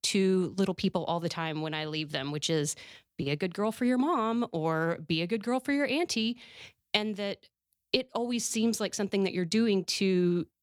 to little people all the time when I leave them, which is be a good girl for your mom or be a good girl for your auntie. And that it always seems like something that you're doing to